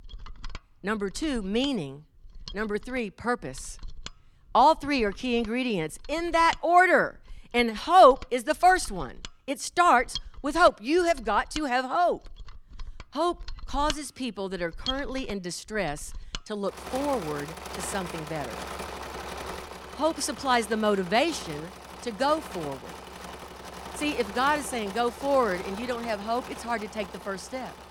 Number two, meaning. Number three, purpose. All three are key ingredients in that order. And hope is the first one. It starts with hope. You have got to have hope. Hope causes people that are currently in distress to look forward to something better. Hope supplies the motivation to go forward. See, if God is saying go forward and you don't have hope, it's hard to take the first step.